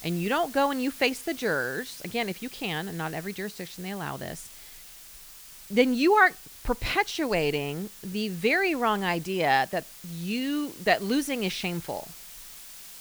and you don't go and you face the jurors, again, if you can, and not every jurisdiction they allow this, then you are perpetuating the very wrong idea that you that losing is shameful,